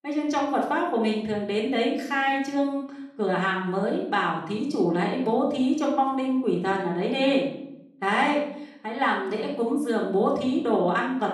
trên trong Phật pháp của mình thường đến đấy khai trương cửa hàng mới bảo thí chủ là hãy bố thí cho vong linh quỷ thần ở đấy đi, đấy hãy làm để cúng dường bố thí đồ ăn